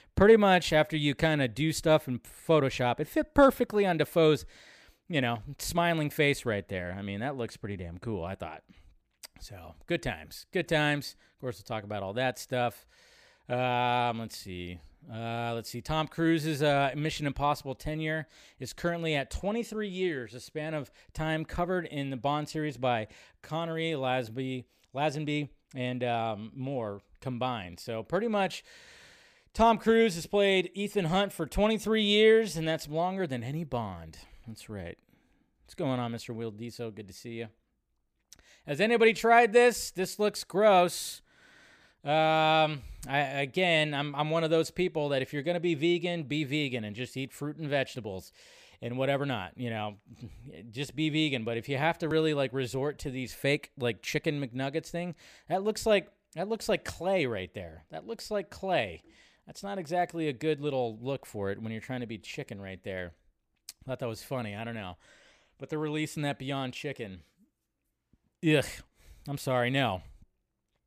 pretty much after you kind of do stuff in Photoshop, it fit perfectly on Defoe's, you know, smiling face right there. I mean, that looks pretty damn cool, I thought. So, good times. Good times. Of course, we'll talk about all that stuff. Um, let's see. Uh, let's see. Tom Cruise's uh, Mission Impossible tenure is currently at 23 years, a span of time covered in the Bond series by Connery Lasby, Lazenby. And um, more combined. So pretty much, Tom Cruise has played Ethan Hunt for 23 years, and that's longer than any Bond. That's right. What's going on, Mr. Wheel Diesel? Good to see you. Has anybody tried this? This looks gross. Um, I, again, I'm I'm one of those people that if you're going to be vegan, be vegan and just eat fruit and vegetables. And whatever not, you know, just be vegan. But if you have to really like resort to these fake like chicken McNuggets thing, that looks like that looks like clay right there. That looks like clay. That's not exactly a good little look for it when you're trying to be chicken right there. I Thought that was funny. I don't know, but they're releasing that Beyond Chicken. Ugh. I'm sorry. No.